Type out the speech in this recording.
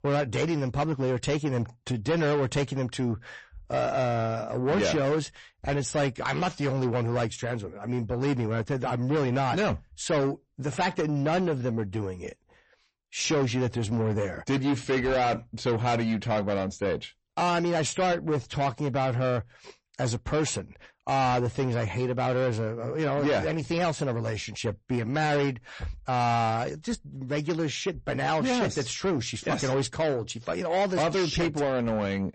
are not dating them publicly or taking them to dinner or taking them to uh, uh, award yeah. shows. And it's like I'm not the only one who likes trans women. I mean, believe me when I say th- I'm really not. No. So the fact that none of them are doing it shows you that there's more there. Did you figure out so how do you talk about on stage? Uh, I mean, I start with talking about her as a person. Uh the things I hate about her as a you know, yeah. anything else in a relationship, being married, uh just regular shit, banal yes. shit that's true. She's yes. fucking always cold. She you know all this. Other shit. people are annoying